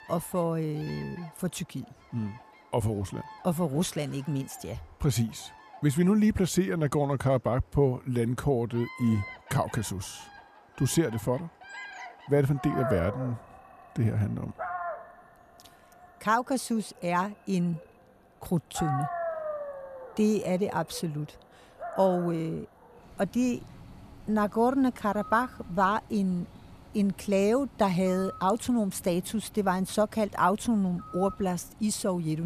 og for, øh, for Tyrkiet. Mm. Og for Rusland. Og for Rusland, ikke mindst, ja. Præcis. Hvis vi nu lige placerer Nagorno-Karabakh på landkortet i Kaukasus, du ser det for dig. Hvad er det for en del af verden, det her handler om? Kaukasus er en krudtønde. Det er det absolut. Og, øh, og det nagorno Karabakh var en, en klave, der havde autonom status. Det var en såkaldt autonom ordblast i